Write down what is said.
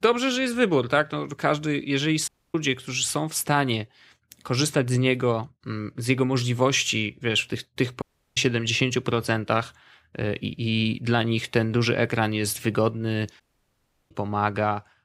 dobrze, że jest wybór, tak? No, każdy, Jeżeli są ludzie, którzy są w stanie korzystać z niego, z jego możliwości, wiesz, w tych, tych powiedzmy 70% i, i dla nich ten duży ekran jest wygodny, pomaga.